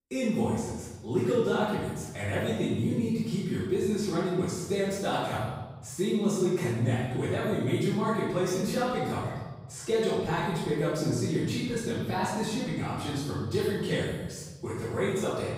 invoices, legal documents, and everything you need to keep your business running with Stamps.com seamlessly connect with every major marketplace and shopping cart. Schedule package pickups and see your cheapest and fastest shipping options from different carriers. With rates up to